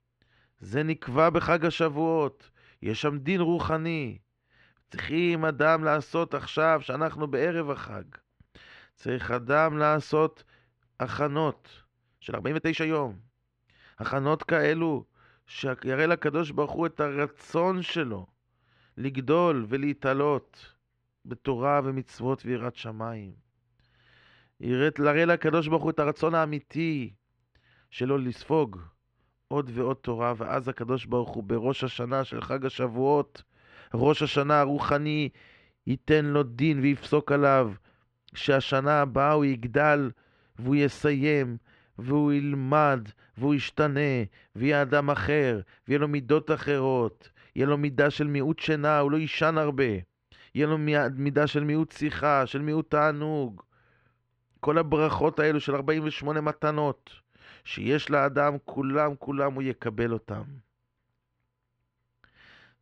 זה נקבע בחג השבועות, יש שם דין רוחני. צריכים אדם לעשות עכשיו, שאנחנו בערב החג. צריך אדם לעשות הכנות. של 49 יום, הכנות כאלו, שיראה לקדוש ברוך הוא את הרצון שלו לגדול ולהתעלות בתורה ומצוות ויראת שמיים. יראה לקדוש ברוך הוא את הרצון האמיתי שלו לספוג עוד ועוד תורה, ואז הקדוש ברוך הוא בראש השנה של חג השבועות, ראש השנה הרוחני ייתן לו דין ויפסוק עליו, כשהשנה הבאה הוא יגדל. והוא יסיים, והוא ילמד, והוא ישתנה, ויהיה אדם אחר, ויהיה לו מידות אחרות. יהיה לו מידה של מיעוט שינה, הוא לא ישן הרבה. יהיה לו מידה של מיעוט שיחה, של מיעוט תענוג. כל הברכות האלו של 48 מתנות, שיש לאדם כולם כולם, הוא יקבל אותם.